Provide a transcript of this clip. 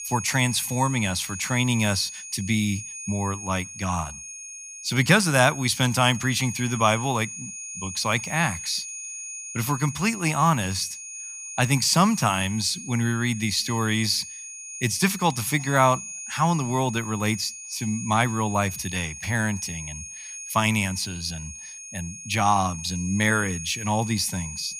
for transforming us for training us to be more like god so because of that we spend time preaching through the bible like books like acts but if we're completely honest i think sometimes when we read these stories it's difficult to figure out how in the world it relates to my real life today, parenting and finances and, and jobs and marriage and all these things,